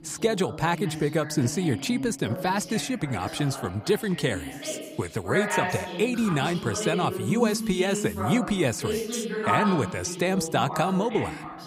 Schedule package pickups and see your cheapest and fastest shipping options from different carriers. With rates up to 89% off USPS and UPS rates. And with the Stamps.com mobile app,